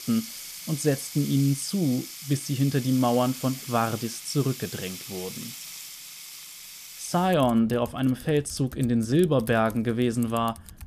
und setzten ihnen zu, bis sie hinter die Mauern von Vardis zurückgedrängt wurden. Sion, der auf einem Feldzug in den Silberbergen gewesen war,